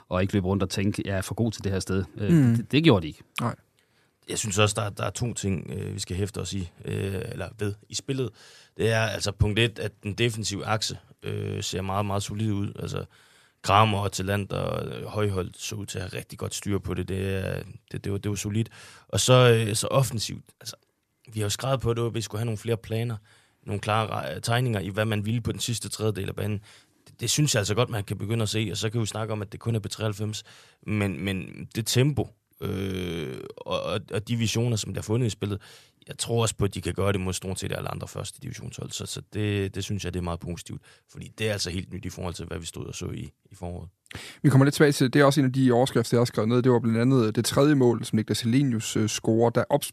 og ikke løbe rundt og tænke, at jeg er for god til det her sted. Mm. Det, det gjorde de ikke. Nej. Jeg synes også, der er, der er to ting, øh, vi skal hæfte os i, øh, eller ved i spillet. Det er altså punkt et, at den defensive akse øh, ser meget, meget solid ud. Altså Kramer og Talant og højholdt så ud til at have rigtig godt styr på det. Det, er, det, det, var, det var solidt. Og så, øh, så offensivt. Altså, vi har jo skrevet på, at, det var, at vi skulle have nogle flere planer. Nogle klare tegninger i, hvad man ville på den sidste tredjedel af banen. Det, det synes jeg altså godt, man kan begynde at se. Og så kan vi snakke om, at det kun er på 93. Men, men det tempo... Øh, og, og, og de visioner, som der er fundet i spillet, jeg tror også på, at de kan gøre det mod stort set alle andre første divisionshold. Så, så det, det, synes jeg, det er meget positivt. Fordi det er altså helt nyt i forhold til, hvad vi stod og så i, i foråret. Vi kommer lidt tilbage til, det er også en af de overskrifter, jeg har skrevet ned. Det var blandt andet det tredje mål, som Niklas Hellenius scorer, der